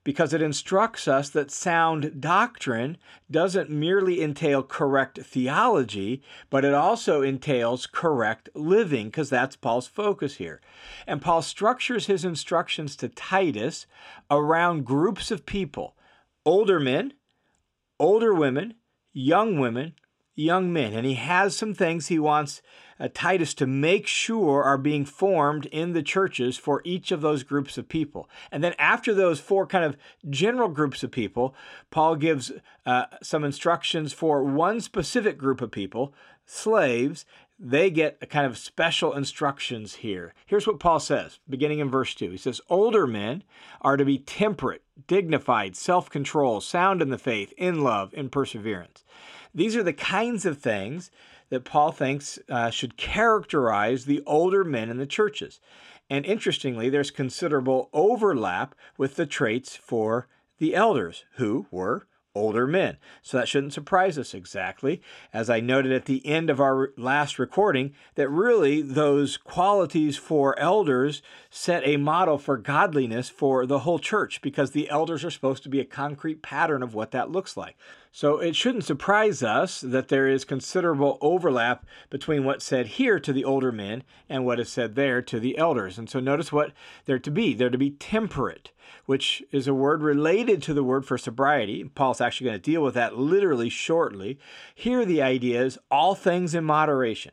because it instructs us that sound doctrine doesn't merely entail correct theology, but it also entails correct living, because that's Paul's focus here. And Paul structures his instructions to Titus around groups of people older men, older women, young women. Young men, and he has some things he wants uh, Titus to make sure are being formed in the churches for each of those groups of people. And then, after those four kind of general groups of people, Paul gives uh, some instructions for one specific group of people slaves. They get a kind of special instructions here. Here's what Paul says, beginning in verse two he says, Older men are to be temperate, dignified, self control, sound in the faith, in love, in perseverance. These are the kinds of things that Paul thinks uh, should characterize the older men in the churches. And interestingly, there's considerable overlap with the traits for the elders who were older men. So that shouldn't surprise us exactly, as I noted at the end of our last recording, that really those qualities for elders set a model for godliness for the whole church because the elders are supposed to be a concrete pattern of what that looks like. So it shouldn't surprise us that there is considerable overlap between what's said here to the older men and what is said there to the elders. And so notice what they're to be. They're to be temperate, which is a word related to the word for sobriety. Paul's actually going to deal with that literally shortly. Here, the idea is all things in moderation,